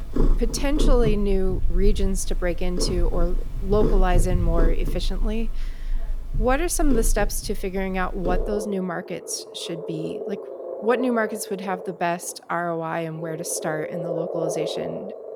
potentially new regions to break into or localize in more efficiently. What are some of the steps to figuring out what those new markets should be? Like, what new markets would have the best ROI and where to start in the localization